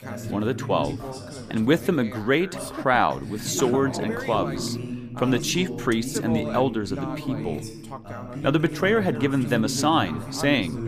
one of the twelve, and with them a great crowd with swords and clubs, from the chief priests and the elders of the people. Now the betrayer had given them a sign, saying,